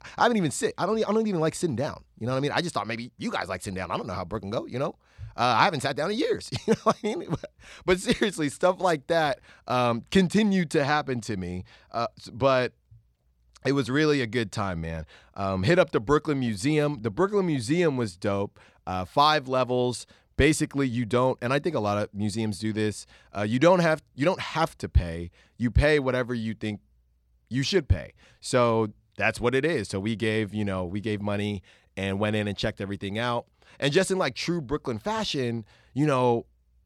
I do not even sit. I don't. I don't even like sitting down. You know what I mean? I just thought maybe you guys like sitting down. I don't know how Brooklyn go. You know, uh, I haven't sat down in years. You know what I mean? But, but seriously, stuff like that um, continued to happen to me. Uh, but it was really a good time, man. Um, hit up the Brooklyn Museum. The Brooklyn Museum was dope. Uh, five levels. Basically, you don't, and I think a lot of museums do this. Uh, you don't have you don't have to pay. You pay whatever you think you should pay. So that's what it is. So we gave you know we gave money and went in and checked everything out. And just in like true Brooklyn fashion, you know,